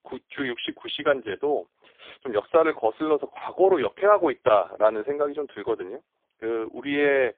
구, 주 69시간제도 좀 역사를 거슬러서 과거로 역행하고 있다라는 생각이 좀 들거든요. 그 우리의